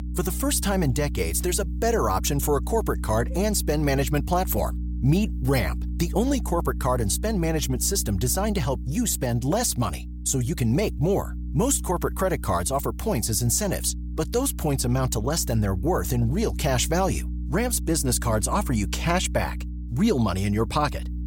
For the first time in decades, there's a better option for a corporate card and spend management platform. Meet RAMP, the only corporate card and spend management system designed to help you spend less money so you can make more. Most corporate credit cards offer points as incentives, but those points amount to less than they're worth in real cash value. RAMP's business cards offer you cash back, real money in your pocket.